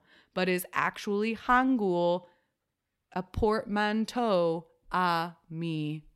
but is actually Hangul, a portmanteau, a me